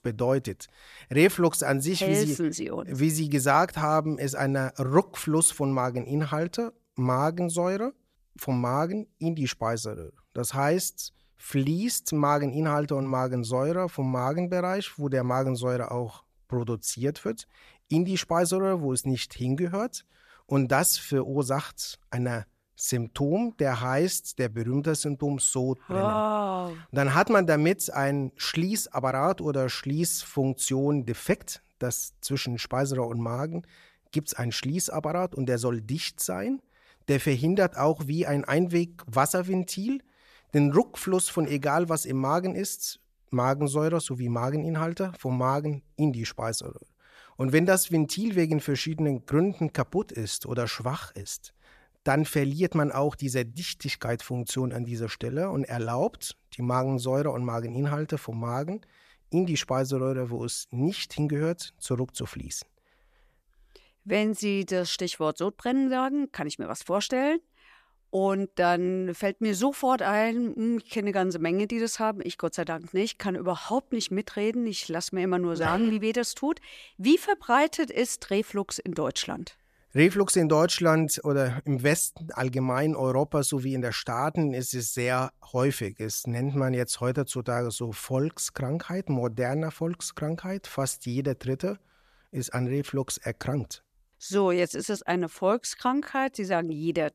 bedeutet. Reflux an sich, wie sie, sie wie sie gesagt haben, ist ein Rückfluss von Mageninhalte, Magensäure, vom Magen in die Speiseröhre. Das heißt, fließt Mageninhalte und Magensäure vom Magenbereich, wo der Magensäure auch produziert wird, in die Speiseröhre, wo es nicht hingehört. Und das verursacht ein Symptom, der heißt der berühmte Symptom Sodbrennen. Oh. Dann hat man damit ein Schließapparat oder Schließfunktion Defekt, das zwischen Speiseröhre und Magen gibt es ein Schließapparat und der soll dicht sein. Der verhindert auch wie ein Einwegwasserventil den Rückfluss von egal was im Magen ist, Magensäure sowie Mageninhalte vom Magen in die Speiseröhre. Und wenn das Ventil wegen verschiedenen Gründen kaputt ist oder schwach ist, dann verliert man auch diese Dichtigkeitsfunktion an dieser Stelle und erlaubt die Magensäure und Mageninhalte vom Magen in die Speiseröhre, wo es nicht hingehört, zurückzufließen. Wenn Sie das Stichwort Sodbrennen sagen, kann ich mir was vorstellen. Und dann fällt mir sofort ein, ich kenne eine ganze Menge, die das haben. Ich Gott sei Dank nicht, kann überhaupt nicht mitreden. Ich lasse mir immer nur sagen, wie weh das tut. Wie verbreitet ist Reflux in Deutschland? Reflux in Deutschland oder im Westen allgemein, Europa sowie in der Staaten ist es sehr häufig. Es nennt man jetzt heutzutage so Volkskrankheit, moderne Volkskrankheit. Fast jeder Dritte ist an Reflux erkrankt. So, jetzt ist es eine Volkskrankheit, sie sagen, jeder